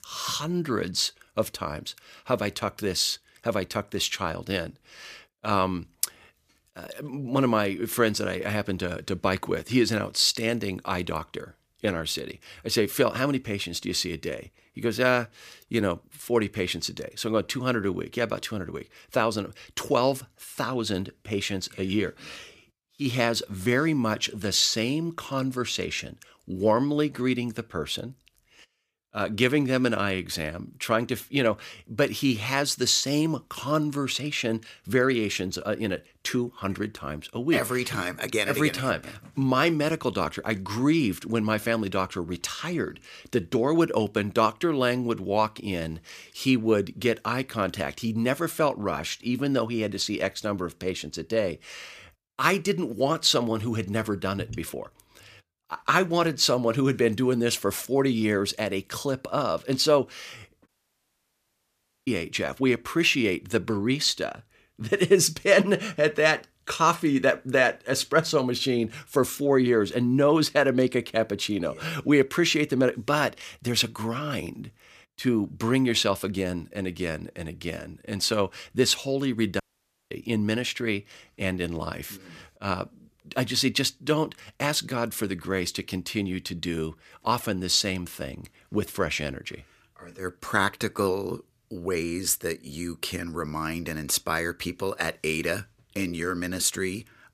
hundreds of times have I tucked this, have I tucked this child in? Um, uh, one of my friends that I, I happen to, to bike with, he is an outstanding eye doctor in our city. I say, Phil, how many patients do you see a day? He goes, ah, you know, 40 patients a day. So I'm going 200 a week. Yeah, about 200 a week, 1,000, 12,000 patients a year. He has very much the same conversation, warmly greeting the person, uh, giving them an eye exam, trying to, you know, but he has the same conversation variations uh, in it 200 times a week. Every time, again, every again, time. Again, again. My medical doctor, I grieved when my family doctor retired. The door would open, Dr. Lang would walk in, he would get eye contact. He never felt rushed, even though he had to see X number of patients a day. I didn't want someone who had never done it before. I wanted someone who had been doing this for 40 years at a clip of. And so appreciate Jeff, we appreciate the barista that has been at that coffee, that, that espresso machine for four years and knows how to make a cappuccino. We appreciate the med- but there's a grind. To bring yourself again and again and again. And so, this holy redundancy in ministry and in life, uh, I just say, just don't ask God for the grace to continue to do often the same thing with fresh energy. Are there practical ways that you can remind and inspire people at Ada in your ministry